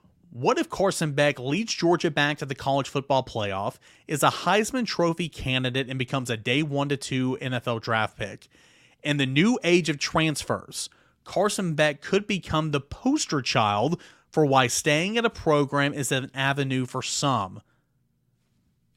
what if Carson Beck leads Georgia back to the college football playoff, is a Heisman Trophy candidate, and becomes a day one to two NFL draft pick? In the new age of transfers, Carson Beck could become the poster child. For why staying at a program is an avenue for some.